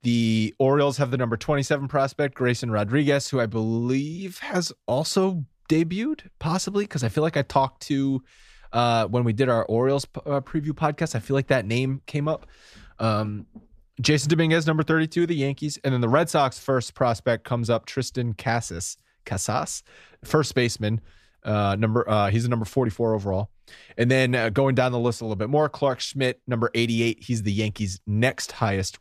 The Orioles have the number twenty-seven prospect Grayson Rodriguez, who I believe has also debuted possibly because I feel like I talked to uh, when we did our Orioles p- uh, preview podcast. I feel like that name came up. Um, Jason Dominguez, number thirty-two of the Yankees, and then the Red Sox first prospect comes up: Tristan Casas, Casas, first baseman. Uh, number. Uh, he's a number forty-four overall, and then uh, going down the list a little bit more. Clark Schmidt, number eighty-eight. He's the Yankees' next